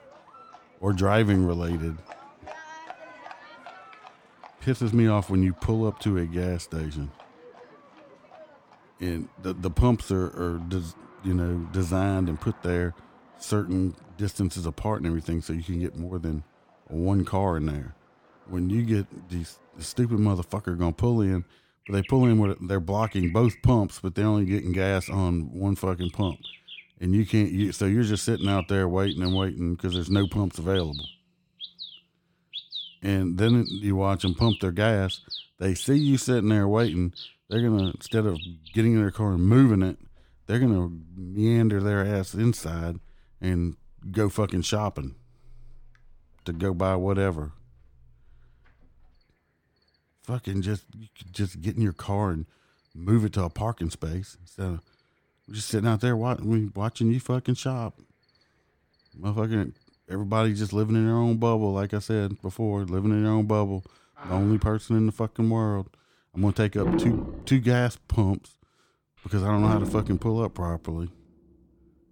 or driving related pisses me off when you pull up to a gas station and the the pumps are, are des, you know designed and put there certain distances apart and everything so you can get more than one car in there when you get these the stupid motherfucker going to pull in but they pull in where they're blocking both pumps but they're only getting gas on one fucking pump and you can't, you, so you're just sitting out there waiting and waiting because there's no pumps available. And then you watch them pump their gas. They see you sitting there waiting. They're going to, instead of getting in their car and moving it, they're going to meander their ass inside and go fucking shopping to go buy whatever. Fucking just, you could just get in your car and move it to a parking space instead of. We just sitting out there watching, watching you fucking shop, motherfucker. Everybody just living in their own bubble, like I said before, living in their own bubble. I'm the only person in the fucking world. I'm gonna take up two two gas pumps because I don't know how to fucking pull up properly.